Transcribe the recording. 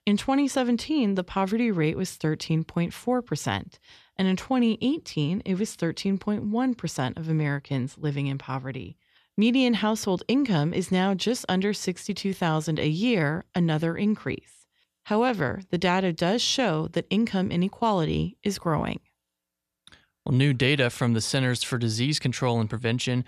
In 2017, the poverty rate was 13.4 percent, and in 2018, it was 13.1 percent of Americans living in poverty. Median household income is now just under $62,000 a year, another increase. However, the data does show that income inequality is growing. Well, new data from the Centers for Disease Control and Prevention